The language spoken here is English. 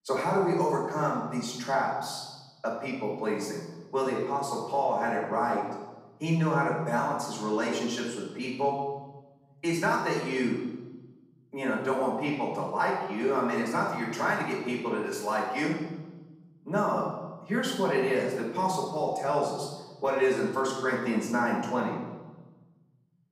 so how do we overcome these traps of people-pleasing well the apostle paul had it right he knew how to balance his relationships with people it's not that you you know don't want people to like you i mean it's not that you're trying to get people to dislike you no here's what it is the apostle paul tells us what it is in 1 corinthians 9 20